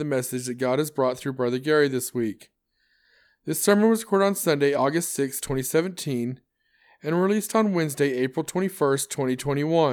message that God has brought through Brother Gary this week. This sermon was recorded on Sunday, August 6, 2017, and released on Wednesday, April 21,